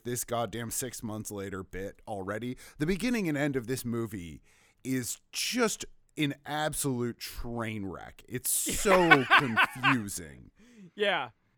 this goddamn six months later bit already the beginning and end of this movie is just in absolute train wreck it's so confusing yeah